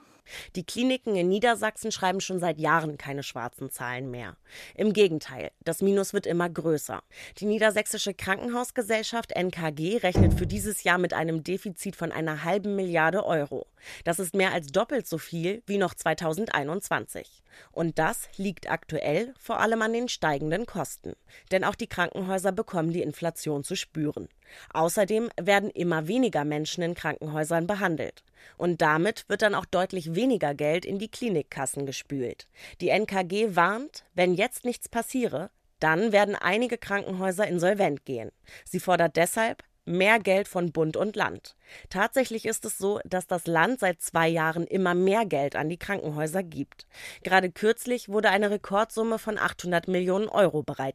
Die Kliniken in Niedersachsen schreiben schon seit Jahren keine schwarzen Zahlen mehr. Im Gegenteil, das Minus wird immer größer. Die niedersächsische Krankenhausgesellschaft NKG rechnet für dieses Jahr mit einem Defizit von einer halben Milliarde Euro. Das ist mehr als doppelt so viel wie noch 2021. Und das liegt aktuell vor allem an den steigenden Kosten, denn auch die Krankenhäuser bekommen die Inflation zu spüren. Außerdem werden immer weniger Menschen in Krankenhäusern behandelt, und damit wird dann auch deutlich weniger Geld in die Klinikkassen gespült. Die NKG warnt, wenn jetzt nichts passiere, dann werden einige Krankenhäuser insolvent gehen. Sie fordert deshalb, mehr Geld von Bund und Land. Tatsächlich ist es so, dass das Land seit zwei Jahren immer mehr Geld an die Krankenhäuser gibt. Gerade kürzlich wurde eine Rekordsumme von 800 Millionen Euro